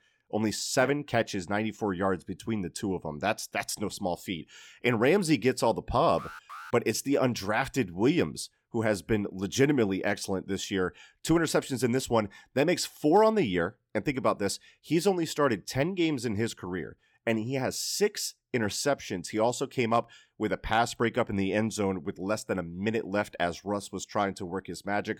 only 7 catches, 94 yards between the two of them. That's that's no small feat. And Ramsey gets all the pub. But it's the undrafted Williams who has been legitimately excellent this year. Two interceptions in this one. That makes four on the year. And think about this he's only started 10 games in his career, and he has six interceptions. He also came up with a pass breakup in the end zone with less than a minute left as Russ was trying to work his magic.